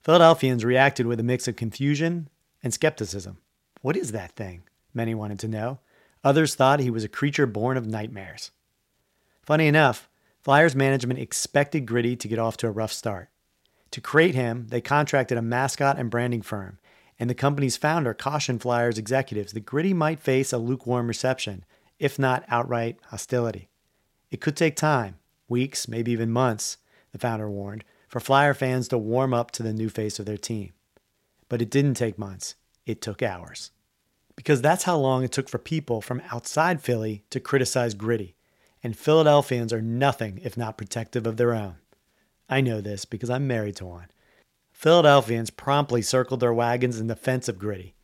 Philadelphians reacted with a mix of confusion and skepticism. What is that thing? Many wanted to know. Others thought he was a creature born of nightmares. Funny enough, Flyer's management expected Gritty to get off to a rough start. To create him, they contracted a mascot and branding firm, and the company's founder cautioned Flyer's executives that Gritty might face a lukewarm reception, if not outright hostility. It could take time, weeks, maybe even months, the founder warned, for Flyer fans to warm up to the new face of their team. But it didn't take months, it took hours. Because that's how long it took for people from outside Philly to criticize Gritty. And Philadelphians are nothing if not protective of their own. I know this because I'm married to one. Philadelphians promptly circled their wagons in defense of gritty,